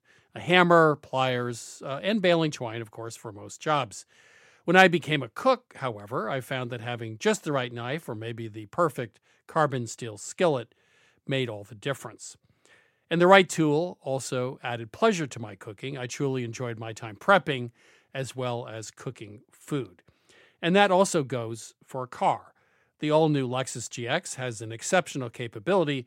a hammer, pliers, uh, and baling twine, of course, for most jobs. When I became a cook, however, I found that having just the right knife or maybe the perfect carbon steel skillet made all the difference. And the right tool also added pleasure to my cooking. I truly enjoyed my time prepping as well as cooking food. And that also goes for a car the all-new lexus gx has an exceptional capability